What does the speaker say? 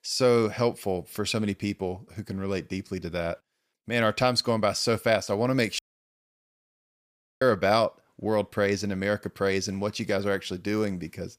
so helpful for so many people who can relate deeply to that. Man, our time's going by so fast. I want to make share about World Praise and America Praise and what you guys are actually doing because